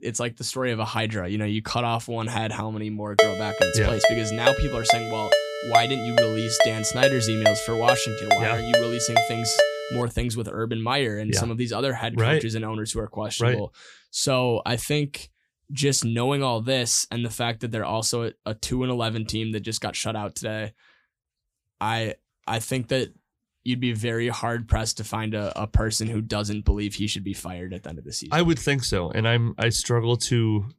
it's like the story of a Hydra. You know, you cut off one head, how many more grow back in its place? Because now people are saying, Well, why didn't you release Dan Snyder's emails for Washington? Why aren't you releasing things more things with Urban Meyer and some of these other head coaches and owners who are questionable? So I think just knowing all this and the fact that they're also a two and eleven team that just got shut out today, I I think that you'd be very hard pressed to find a, a person who doesn't believe he should be fired at the end of the season. I would think so. And I'm I struggle to,